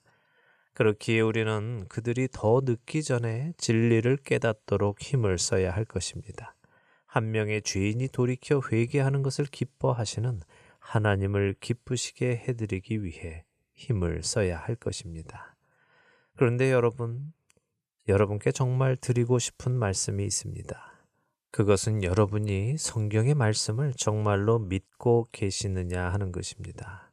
그렇기에 우리는 그들이 더 늦기 전에 진리를 깨닫도록 힘을 써야 할 것입니다. 한 명의 죄인이 돌이켜 회개하는 것을 기뻐하시는 하나님을 기쁘시게 해드리기 위해 힘을 써야 할 것입니다. 그런데 여러분, 여러분께 정말 드리고 싶은 말씀이 있습니다. 그것은 여러분이 성경의 말씀을 정말로 믿고 계시느냐 하는 것입니다.